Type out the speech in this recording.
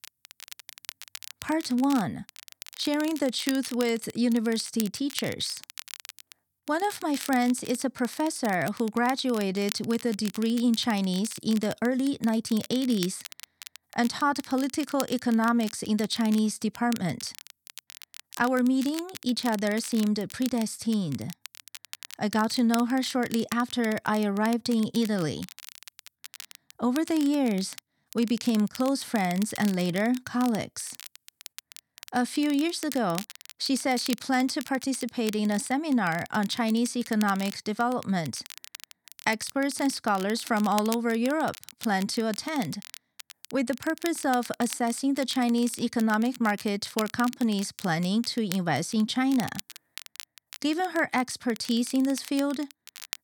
Part 1 Sharing the Truth with University Teachers One of my friends is a professor who graduated with a degree in Chinese in the early 1980s and taught political economics in the Chinese department. Our meeting each other seemed predestined. I got to know her shortly after I arrived in Italy. Over the years, we became close friends and later colleagues. A few years ago, she said she planned to participate in a seminar on Chinese economic development. Experts and scholars from all over Europe planned to attend. With the purpose of assessing the Chinese economic market for companies planning to invest in China. Given her expertise in this field,